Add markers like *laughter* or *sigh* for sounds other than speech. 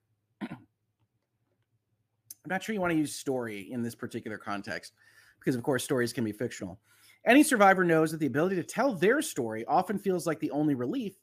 *clears throat* I'm not sure you want to use story in this particular context, because, of course, stories can be fictional. Any survivor knows that the ability to tell their story often feels like the only relief.